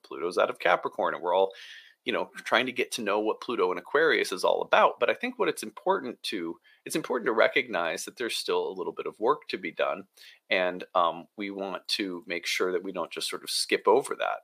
pluto's out of capricorn and we're all you know trying to get to know what pluto and aquarius is all about but i think what it's important to it's important to recognize that there's still a little bit of work to be done and um, we want to make sure that we don't just sort of skip over that